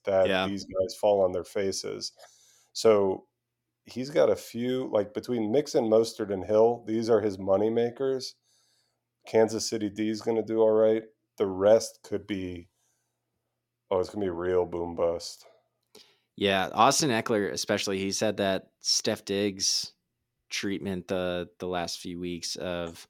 that yeah. these guys fall on their faces. So He's got a few like between Mixon, and Mostert and Hill. These are his money makers. Kansas City D is going to do all right. The rest could be oh, it's going to be a real boom bust. Yeah, Austin Eckler especially, he said that Steph Diggs treatment the the last few weeks of,